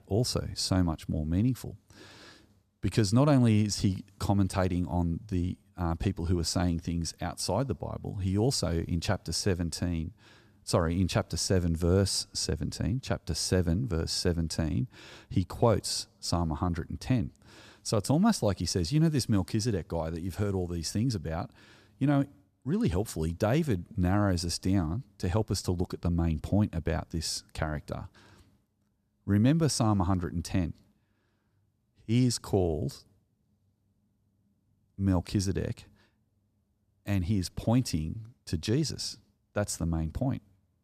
also so much more meaningful because not only is he commentating on the uh, people who are saying things outside the Bible, he also in chapter 17, sorry, in chapter 7, verse 17, chapter 7, verse 17, he quotes Psalm 110. So it's almost like he says, You know, this Melchizedek guy that you've heard all these things about, you know. Really helpfully, David narrows us down to help us to look at the main point about this character. Remember Psalm 110. He is called Melchizedek and he is pointing to Jesus. That's the main point.